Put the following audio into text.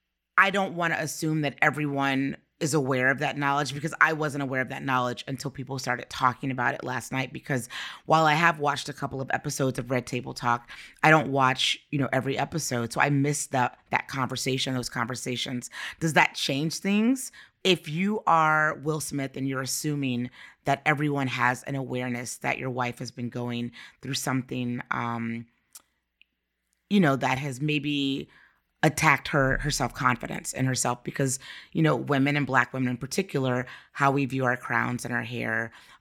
i don't want to assume that everyone is aware of that knowledge because i wasn't aware of that knowledge until people started talking about it last night because while i have watched a couple of episodes of red table talk i don't watch you know every episode so i missed that conversation those conversations does that change things if you are Will Smith and you're assuming that everyone has an awareness that your wife has been going through something, um, you know that has maybe attacked her her self confidence and herself because you know women and black women in particular how we view our crowns and our hair